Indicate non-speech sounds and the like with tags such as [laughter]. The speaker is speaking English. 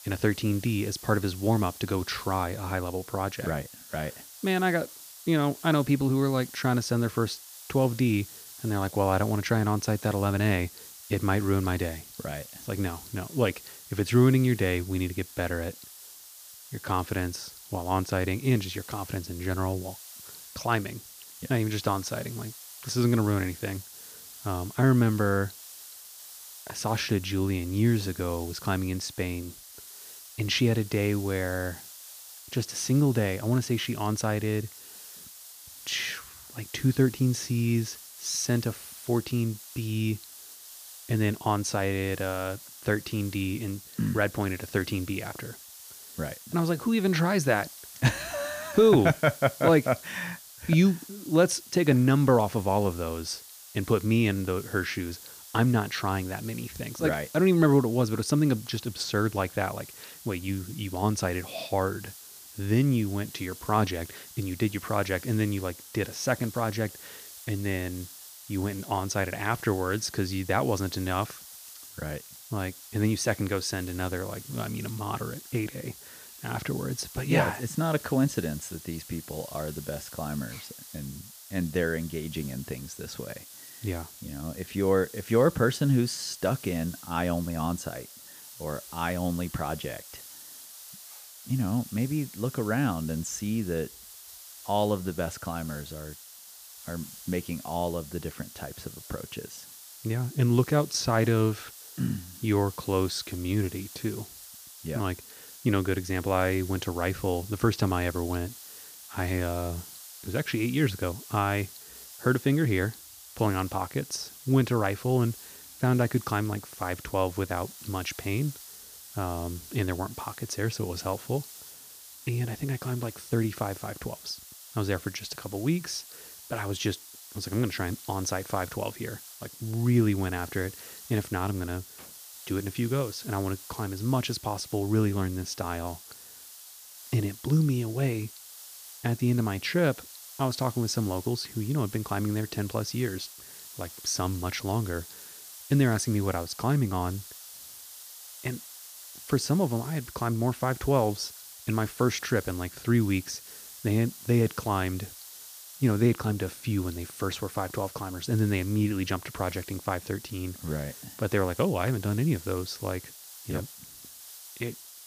and a 13d as part of his warm up to go try a high level project right right man i got you know i know people who are like trying to send their first 12d and they're like well i don't want to try and on site that 11a it might ruin my day right it's like no no like if it's ruining your day we need to get better at your confidence while on and just your confidence in general while climbing. Yeah. Not even just on Like this isn't gonna ruin anything. Um, I remember Sasha Julian years ago was climbing in Spain and she had a day where just a single day, I wanna say she onsighted like two thirteen Cs, sent a fourteen B, and then on a uh thirteen D and mm. red pointed a thirteen B after. Right, and I was like, "Who even tries that? [laughs] Who [laughs] like you? Let's take a number off of all of those and put me in the, her shoes. I'm not trying that many things. Like, right. I don't even remember what it was, but it was something just absurd like that. Like, wait, you you onsite hard, then you went to your project and you did your project, and then you like did a second project, and then you went and on it afterwards because that wasn't enough. Right." like and then you second go send another like I mean a moderate 8a afterwards but yeah. yeah it's not a coincidence that these people are the best climbers and and they're engaging in things this way yeah you know if you're if you're a person who's stuck in i only on site or i only project you know maybe look around and see that all of the best climbers are are making all of the different types of approaches yeah and look outside of your close community too yeah like you know good example i went to rifle the first time i ever went i uh it was actually eight years ago i heard a finger here pulling on pockets went to rifle and found i could climb like 512 without much pain um and there weren't pockets there so it was helpful and i think i climbed like 35 512s i was there for just a couple weeks but i was just I was like I'm going to try an on site 512 here. Like really went after it. And if not, I'm going to do it in a few goes. And I want to climb as much as possible, really learn this style. And it blew me away. At the end of my trip, I was talking with some locals who you know had been climbing there 10 plus years, like some much longer. And they're asking me what I was climbing on. And for some of them, I had climbed more 512s in my first trip in like 3 weeks. They had, they had climbed you know they had climbed a few when they first were 512 climbers and then they immediately jumped to projecting 513 right but they were like oh i haven't done any of those like you yep. know it